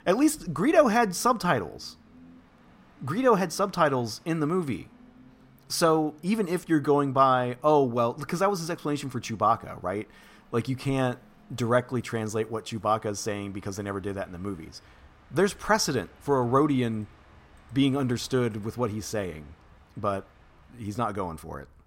At least Greedo had subtitles. Greedo had subtitles in the movie, so even if you're going by, oh well, because that was his explanation for Chewbacca, right? Like you can't directly translate what Chewbacca is saying because they never did that in the movies. There's precedent for a Rodian being understood with what he's saying, but he's not going for it.